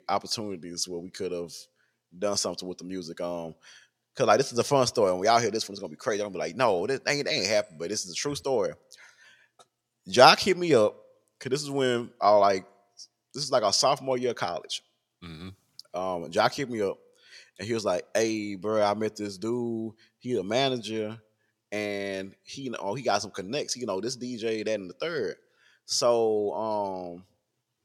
opportunities where we could have. Done something with the music. Um, cause like this is a fun story. And when y'all hear this one, it's gonna be crazy. I'm be like, no, this ain't, ain't happening, but this is a true story. Jock hit me up, cause this is when i was like this is like a sophomore year of college. Mm-hmm. Um Jock hit me up and he was like, Hey, bro, I met this dude, he a manager, and he know oh, he got some connects, he, you know, this DJ, that and the third. So um